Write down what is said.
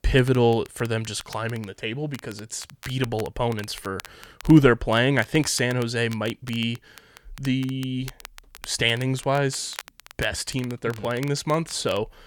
Pivotal for them just climbing the table because it's beatable opponents for who they're playing. I think San Jose might be the standings wise best team that they're mm-hmm. playing this month. So